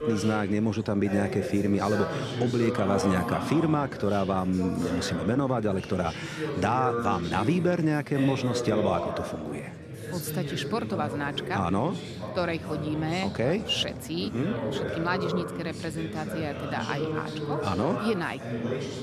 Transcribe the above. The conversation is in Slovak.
znak, nemôžu tam byť nejaké firmy, alebo oblieka vás nejaká firma, ktorá vám nemusíme menovať, ale ktorá dá vám na výber nejaké možnosti, alebo ako to funguje v podstate športová značka, Áno. ktorej chodíme okay. všetci, uh-huh. všetky mládežnícke reprezentácie a teda aj Ačko, Áno. je Nike.